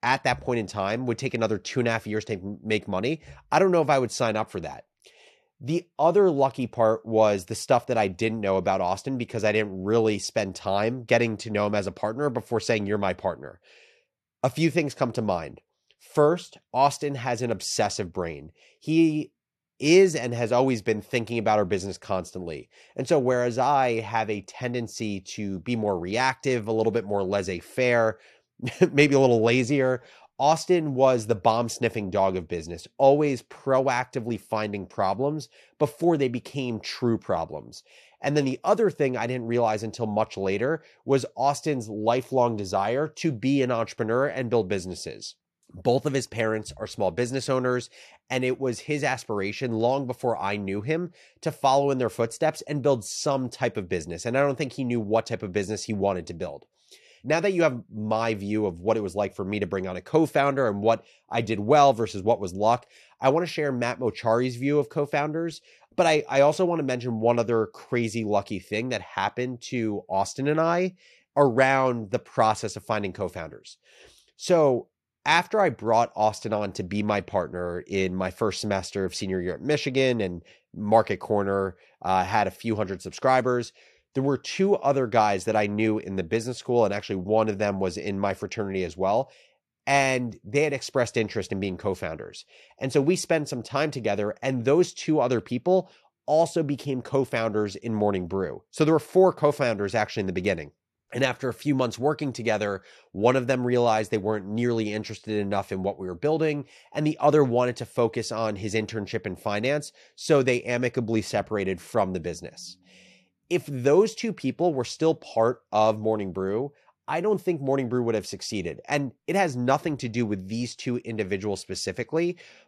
at that point in time would take another two and a half years to make money, I don't know if I would sign up for that. The other lucky part was the stuff that I didn't know about Austin because I didn't really spend time getting to know him as a partner before saying, You're my partner. A few things come to mind. First, Austin has an obsessive brain. He is and has always been thinking about our business constantly. And so, whereas I have a tendency to be more reactive, a little bit more laissez faire, maybe a little lazier. Austin was the bomb sniffing dog of business, always proactively finding problems before they became true problems. And then the other thing I didn't realize until much later was Austin's lifelong desire to be an entrepreneur and build businesses. Both of his parents are small business owners, and it was his aspiration long before I knew him to follow in their footsteps and build some type of business. And I don't think he knew what type of business he wanted to build. Now that you have my view of what it was like for me to bring on a co founder and what I did well versus what was luck, I want to share Matt Mochari's view of co founders. But I, I also want to mention one other crazy lucky thing that happened to Austin and I around the process of finding co founders. So after I brought Austin on to be my partner in my first semester of senior year at Michigan, and Market Corner uh, had a few hundred subscribers. There were two other guys that I knew in the business school, and actually one of them was in my fraternity as well. And they had expressed interest in being co founders. And so we spent some time together, and those two other people also became co founders in Morning Brew. So there were four co founders actually in the beginning. And after a few months working together, one of them realized they weren't nearly interested enough in what we were building, and the other wanted to focus on his internship in finance. So they amicably separated from the business. If those two people were still part of Morning Brew, I don't think Morning Brew would have succeeded. And it has nothing to do with these two individuals specifically.